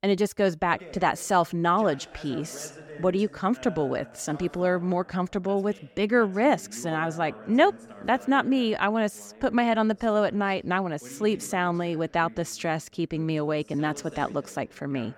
And it just goes back to that self knowledge piece. What are you comfortable with? Some people are more comfortable with bigger risks. And I was like, nope, that's not me. I want to put my head on the pillow at night and I want to sleep soundly without the stress keeping me awake. And that's what that looks like for me.